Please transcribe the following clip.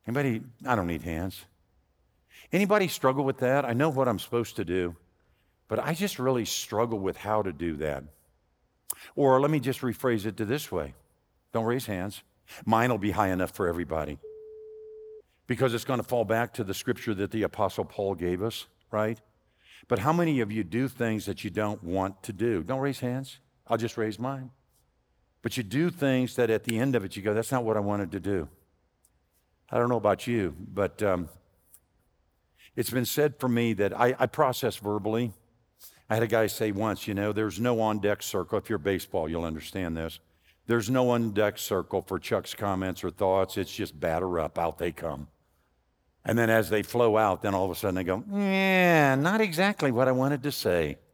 Anybody? I don't need hands. Anybody struggle with that? I know what I'm supposed to do, but I just really struggle with how to do that. Or let me just rephrase it to this way: don't raise hands. Mine will be high enough for everybody because it's going to fall back to the scripture that the Apostle Paul gave us, right? But how many of you do things that you don't want to do? Don't raise hands. I'll just raise mine. But you do things that at the end of it you go, that's not what I wanted to do i don't know about you but um, it's been said for me that I, I process verbally i had a guy say once you know there's no on deck circle if you're baseball you'll understand this there's no on deck circle for chuck's comments or thoughts it's just batter up out they come and then as they flow out then all of a sudden they go yeah not exactly what i wanted to say